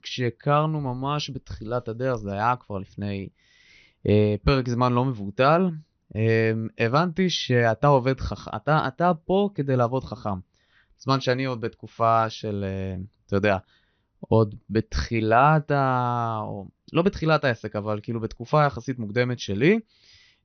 כשהכרנו ממש בתחילת הדרך, זה היה כבר לפני uh, פרק זמן לא מבוטל, uh, הבנתי שאתה עובד חכם, אתה, אתה פה כדי לעבוד חכם. זמן שאני עוד בתקופה של, uh, אתה יודע, עוד בתחילת ה... או... לא בתחילת העסק, אבל כאילו בתקופה יחסית מוקדמת שלי,